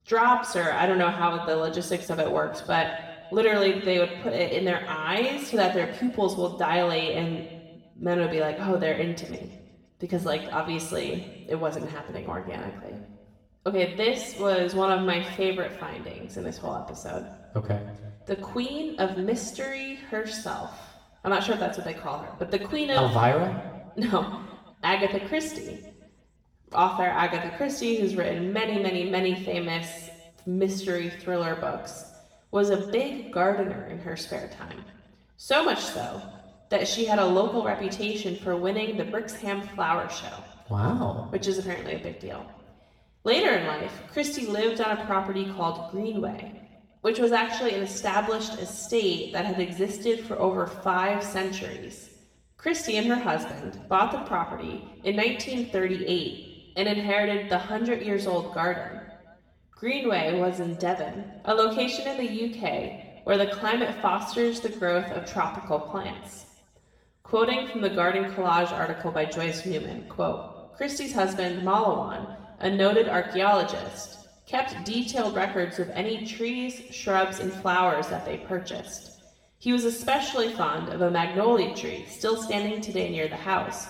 drops or i don't know how the logistics of it worked but literally they would put it in their eyes so that their pupils will dilate and men would be like oh they're into me because like obviously it wasn't happening organically. Okay, this was one of my favorite findings in this whole episode. Okay. The Queen of Mystery herself, I'm not sure if that's what they call her, but the Queen of. Elvira? No, Agatha Christie. Author Agatha Christie, who's written many, many, many famous mystery thriller books, was a big gardener in her spare time. So much so that she had a local reputation for winning the Brixham Flower Show. Wow. Which is apparently a big deal. Later in life, Christie lived on a property called Greenway, which was actually an established estate that had existed for over five centuries. Christie and her husband bought the property in 1938 and inherited the hundred years old garden. Greenway was in Devon, a location in the UK where the climate fosters the growth of tropical plants. Quoting from the Garden Collage article by Joyce Newman, quote, christie's husband malawan a noted archaeologist kept detailed records of any trees shrubs and flowers that they purchased he was especially fond of a magnolia tree still standing today near the house.